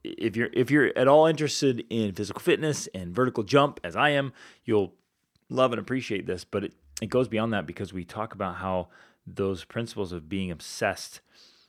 if you're if you're at all interested in physical fitness and vertical jump, as I am, you'll Love and appreciate this, but it, it goes beyond that because we talk about how those principles of being obsessed